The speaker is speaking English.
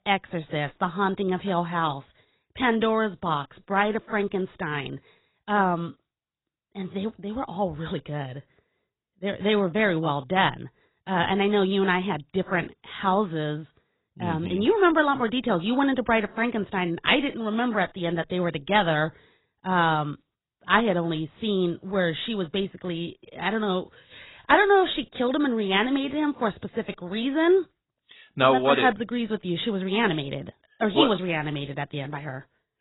Exorcist, The Haunting of Hill House, Pandora's Box, Bride of Frankenstein. Um, and they, they were all really good. They're, they were very well done. Uh, and I know you and I had different houses. Um, mm-hmm. and you remember a lot more details you went into bride of frankenstein and i didn't remember at the end that they were together um, i had only seen where she was basically i don't know i don't know if she killed him and reanimated him for a specific reason no what the it, hubs agrees with you she was reanimated or he what? was reanimated at the end by her